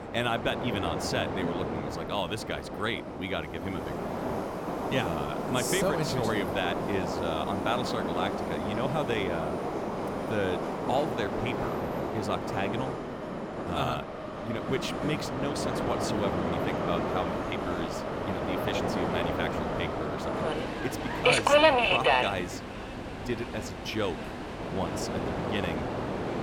and I bet even on set they were looking at him. He's like, oh, this guy's great. We got to give him a bigger role. Yeah. Uh, it's my favorite so story of that is uh, on Battlestar Galactica. You know how they, uh, the all of their paper is octagonal? Uh, uh-huh. You know which makes no sense whatsoever when you think about how paper is you know the efficiency of manufacturing paper or something it's because the prop guys did it as a joke once at the beginning